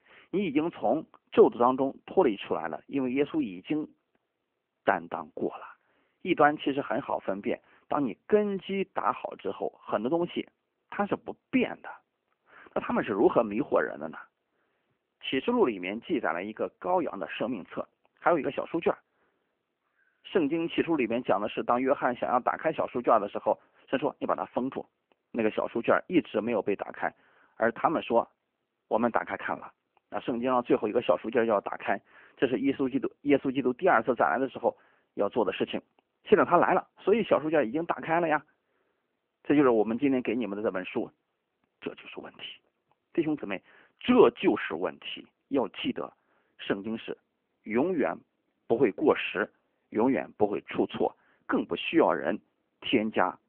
，你已经从咒诅当中脱离出来了，因为耶稣已经担当过了。异端其实很好分辨，当你根基打好之后，很多东西它是不变的。那他们是如何迷惑人的呢？启示录里面记载了一个羔羊的生命册，还有一个小书卷。圣经起初里面讲的是，当约翰想要打开小书卷的时候，神说：“你把它封住。”那个小书卷一直没有被打开，而他们说我们打开看了那圣经上最后一个小书卷要打开，这是耶稣基督耶稣基督第二次再来的时候要做的事情。现在他来了，所以小书卷已经打开了呀。这就是我们今天给你们的这本书，这就是问题，弟兄姊妹，这就是问题。要记得，圣经是永远不会过时，永远不会出错，更不需要人添加